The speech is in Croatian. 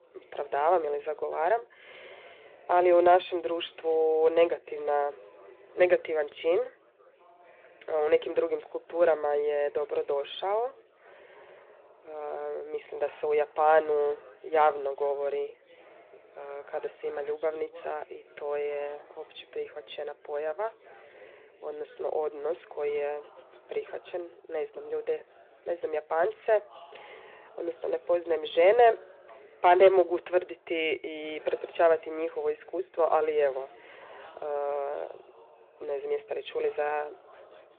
da ga ili zagovaram, ali u našem društvu negativna, negativan čin. U nekim drugim kulturama je dobro došao. Mislim da se u Japanu javno govori kada se ima ljubavnica i to je opće prihvaćena pojava, odnosno odnos koji je prihvaćen. Ne znam, ljude ne znam, Japance, odnosno ne poznajem žene, pa ne mogu tvrditi i prepričavati njihovo iskustvo, ali evo, uh, ne znam, jeste li čuli za